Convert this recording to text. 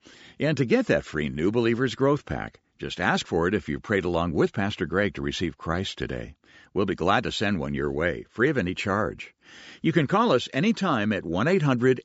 And to get that free New Believers Growth Pack, just ask for it if you prayed along with pastor greg to receive christ today we'll be glad to send one your way free of any charge you can call us anytime at